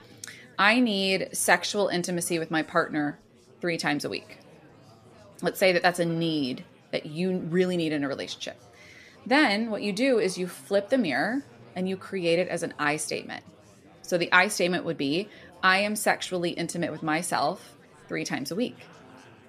I need sexual intimacy with my partner three times a week. Let's say that that's a need that you really need in a relationship. Then what you do is you flip the mirror and you create it as an I statement. So the I statement would be I am sexually intimate with myself three times a week.